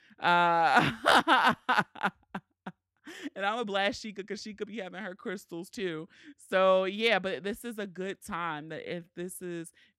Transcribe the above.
uh, And I'm a blast, she could because she could be having her crystals too. So yeah, but this is a good time. That if this is